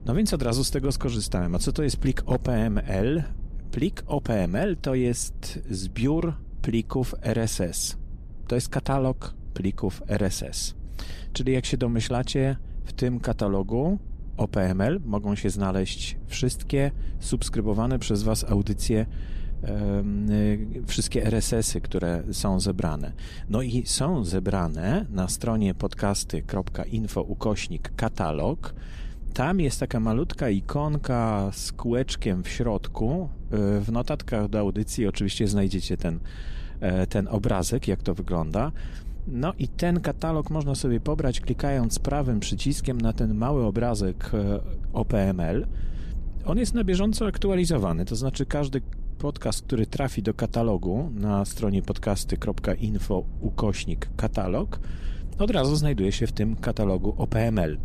No więc od razu z tego skorzystałem. A co to jest plik OPML? Plik OPML to jest zbiór plików RSS. To jest katalog plików RSS. Czyli jak się domyślacie, w tym katalogu OPML mogą się znaleźć wszystkie subskrybowane przez Was audycje, wszystkie RSS-y, które są zebrane. No i są zebrane na stronie podcasty.info-ukośnik-katalog. Tam jest taka malutka ikonka z kółeczkiem w środku. W notatkach do audycji, oczywiście, znajdziecie ten, ten obrazek, jak to wygląda. No, i ten katalog można sobie pobrać, klikając prawym przyciskiem na ten mały obrazek OPML. On jest na bieżąco aktualizowany, to znaczy każdy podcast, który trafi do katalogu na stronie podcasty.info ukośnik katalog, od razu znajduje się w tym katalogu OPML.